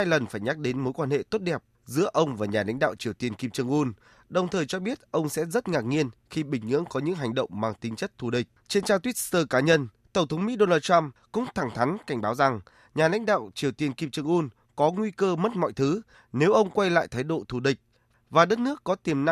lần phải nhắc đến mối quan hệ tốt đẹp giữa ông và nhà lãnh đạo Triều Tiên Kim Jong Un. Đồng thời cho biết ông sẽ rất ngạc nhiên khi Bình Nhưỡng có những hành động mang tính chất thù địch. Trên trang Twitter cá nhân, Tổng thống Mỹ Donald Trump cũng thẳng thắn cảnh báo rằng nhà lãnh đạo Triều Tiên Kim Jong Un có nguy cơ mất mọi thứ nếu ông quay lại thái độ thù địch và đất nước có tiềm